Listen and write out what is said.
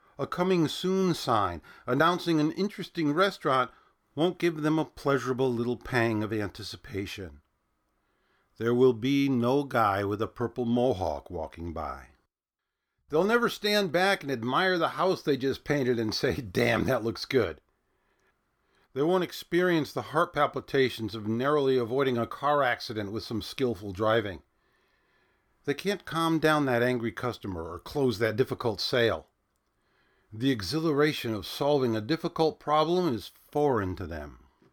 A coming soon sign announcing an interesting restaurant won't give them a pleasurable little pang of anticipation. There will be no guy with a purple mohawk walking by. They'll never stand back and admire the house they just painted and say, Damn, that looks good. They won't experience the heart palpitations of narrowly avoiding a car accident with some skillful driving. They can't calm down that angry customer or close that difficult sale. The exhilaration of solving a difficult problem is foreign to them.